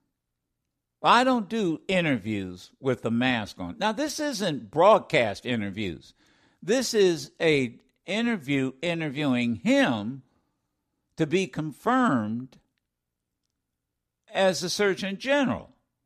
I don't do interviews with a mask on. Now, this isn't broadcast interviews. This is an interview interviewing him to be confirmed as the Surgeon General.